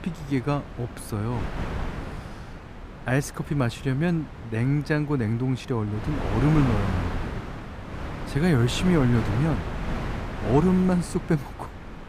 기계가 없어요. 아이스 커피 마시려면 냉장고 냉동실에 얼려둔 얼음을 넣어야 하는데요. 제가 열심히 얼려두면 얼음만 쑥 빼먹고